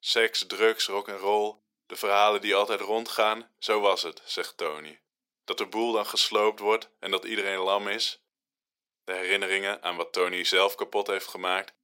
Seks, drugs, rock and roll, de verhalen die altijd rondgaan, zo was het, zegt Tony. Dat de boel dan gesloopt wordt en dat iedereen lam is. De herinneringen aan wat Tony zelf kapot heeft gemaakt